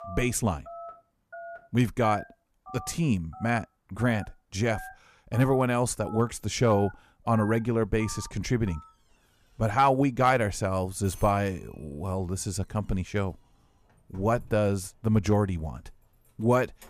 baseline we've got the team Matt Grant Jeff and everyone else that works the show on a regular basis contributing but how we guide ourselves is by, well, this is a company show. What does the majority want? What